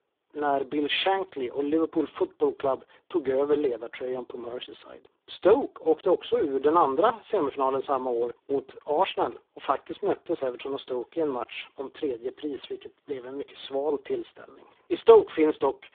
när Bill Shankly och Liverpool Football Club tog över ledartröjan på Merseyside. Stoke åkte också ur den andra semifinalen samma år mot Arsenal och faktiskt möttes Everton och Stoke i en match om tredje pris vilket blev en mycket sval tillställning. I Stoke finns dock